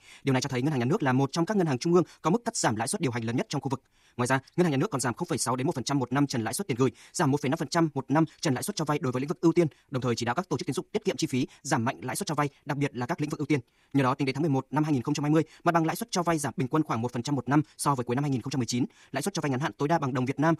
Điều này cho thấy Ngân hàng Nhà nước là một trong các ngân hàng trung ương có mức cắt giảm lãi suất điều hành lớn nhất trong khu vực. Ngoài ra, Ngân hàng Nhà nước còn giảm 0,6 đến 1% một năm trần lãi suất tiền gửi, giảm 1,5% một năm trần lãi suất cho vay đối với lĩnh vực ưu tiên, đồng thời chỉ đạo các tổ chức tiến dụng tiết kiệm chi phí, giảm mạnh lãi suất cho vay, đặc biệt là các lĩnh vực ưu tiên. Nhờ đó, tính đến tháng 11 năm 2020, mặt bằng lãi suất cho vay giảm bình quân khoảng 1% một năm so với cuối năm 2019. Lãi suất cho vay ngắn hạn tối đa bằng đồng Việt Nam